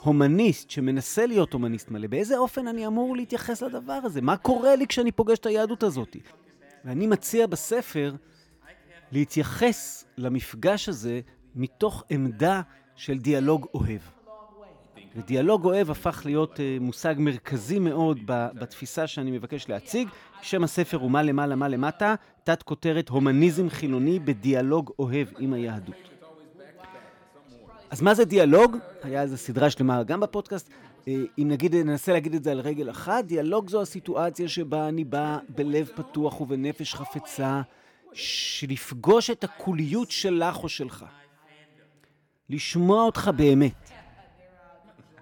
הומניסט שמנסה להיות הומניסט מלא, באיזה אופן אני אמור להתייחס לדבר הזה? מה קורה לי כשאני פוגש את היהדות הזאת? ואני מציע בספר להתייחס למפגש הזה מתוך עמדה של דיאלוג אוהב. ודיאלוג אוהב הפך להיות מושג מרכזי מאוד בתפיסה שאני מבקש להציג. שם הספר הוא מה למעלה, מה למטה, תת-כותרת הומניזם חילוני בדיאלוג אוהב עם היהדות. אז מה זה דיאלוג? היה איזו סדרה שלמה גם בפודקאסט, אם נגיד, ננסה להגיד את זה על רגל אחת. דיאלוג זו הסיטואציה שבה אני בא בלב פתוח ובנפש חפצה שלפגוש את הקוליות שלך או שלך, לשמוע אותך באמת,